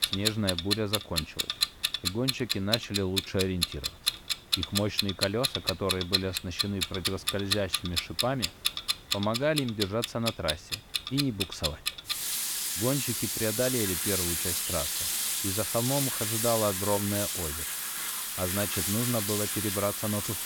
Снежная буря закончилась, и гонщики начали лучше ориентироваться. Их мощные колеса, которые были оснащены противоскользящими шипами, помогали им держаться на трассе и не буксовать. Гонщики преодолели первую часть трассы, и за холмом их ожидало огромное озеро. А значит, нужно было перебраться на ту